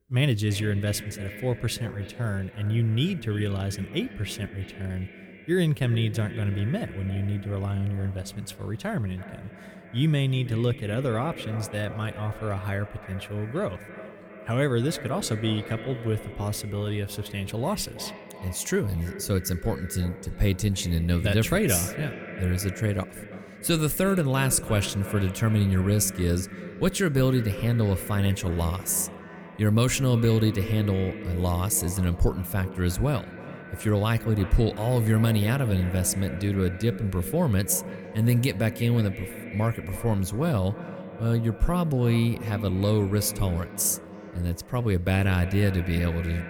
manages your investments at a 4% return and you need to realize an 8% return, your income needs aren't going to be met when you need to rely on your investments for retirement income. You may need to look at other options that might offer a higher potential growth. However, this could also be coupled with the possibility of substantial losses. It's true, and so it's important to, to pay attention and know the that difference. a trade-off, yeah. There is a trade off. So, the third and last question for determining your risk is what's your ability to handle a financial loss? Your emotional ability to handle a loss is an important factor as well. If you're likely to pull all of your money out of an investment due to a dip in performance and then get back in when the per- market performs well, well, you probably have a low risk tolerance. And that's probably a bad idea to be able to,